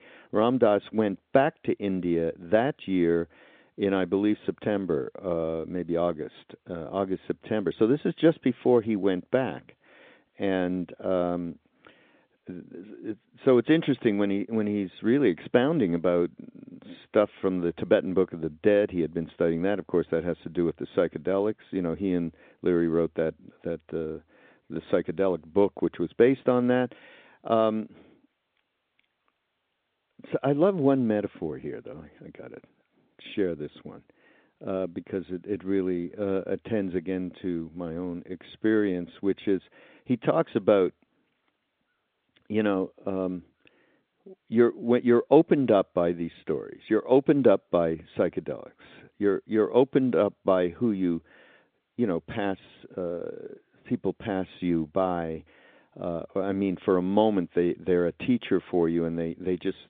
Ramdas went back to India that year. In I believe September, uh, maybe August, uh, August September. So this is just before he went back, and um, it's, it's, so it's interesting when he when he's really expounding about stuff from the Tibetan Book of the Dead. He had been studying that, of course. That has to do with the psychedelics. You know, he and Leary wrote that that uh, the psychedelic book, which was based on that. Um, so I love one metaphor here, though I got it share this one uh because it it really uh, attends again to my own experience which is he talks about you know um you're you're opened up by these stories you're opened up by psychedelics you're you're opened up by who you you know pass uh people pass you by uh, I mean, for a moment, they, they're a teacher for you, and they, they